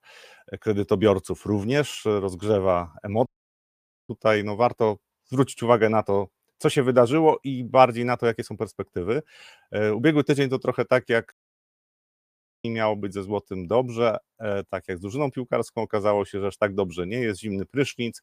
kredytobiorców również rozgrzewa emocje, tutaj no, warto. Zwrócić uwagę na to, co się wydarzyło, i bardziej na to, jakie są perspektywy. Ubiegły tydzień to trochę tak, jak piłkarzami, miało być ze złotym dobrze, tak jak z drużyną piłkarską, okazało się, że aż tak dobrze nie jest. Zimny prysznic,